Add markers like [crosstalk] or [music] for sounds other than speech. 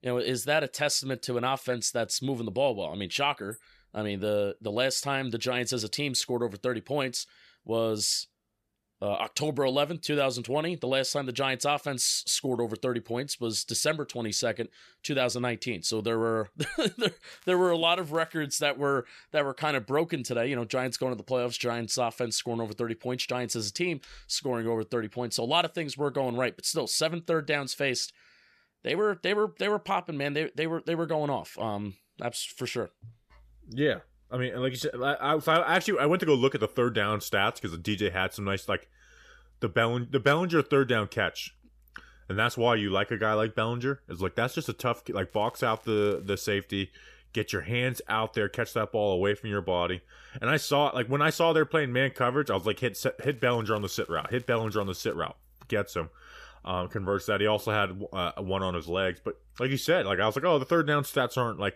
you know, is that a testament to an offense that's moving the ball well? I mean shocker. I mean the the last time the Giants as a team scored over thirty points was uh, October eleventh, two thousand twenty. The last time the Giants' offense scored over thirty points was December twenty second, two thousand nineteen. So there were [laughs] there, there were a lot of records that were that were kind of broken today. You know, Giants going to the playoffs, Giants' offense scoring over thirty points, Giants as a team scoring over thirty points. So a lot of things were going right, but still seven third downs faced. They were they were they were popping, man. They they were they were going off. Um, that's for sure. Yeah, I mean, like you said, I, I, I actually I went to go look at the third down stats because the DJ had some nice like the Bellinger, the Bellinger third down catch, and that's why you like a guy like Bellinger It's like that's just a tough like box out the, the safety, get your hands out there, catch that ball away from your body, and I saw like when I saw they're playing man coverage, I was like hit hit Bellinger on the sit route, hit Bellinger on the sit route, gets him. Um Converse that he also had uh, one on his legs, but like you said, like I was like oh the third down stats aren't